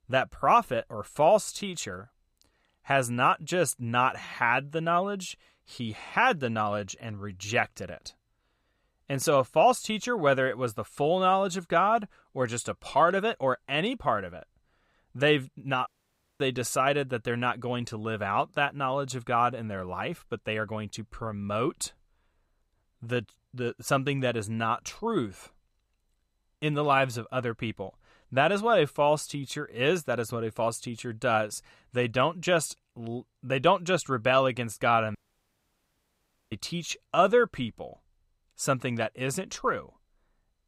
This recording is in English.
that prophet or false teacher has not just not had the knowledge he had the knowledge and rejected it and so a false teacher whether it was the full knowledge of god or just a part of it or any part of it they've not have they decided that they're not going to live out that knowledge of god in their life but they are going to promote the the, something that is not truth in the lives of other people that is what a false teacher is that is what a false teacher does they don't just they don't just rebel against god in they teach other people something that isn't true